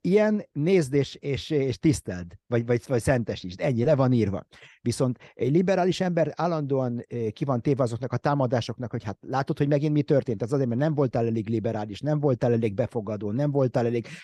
Ilyen, nézd és, és, és tiszteld, vagy, vagy szentes is, ennyire van írva. Viszont egy liberális ember állandóan kíván téve azoknak a támadásoknak, hogy hát látod, hogy megint mi történt. az azért, mert nem voltál elég liberális, nem voltál elég befogadó, nem voltál elég,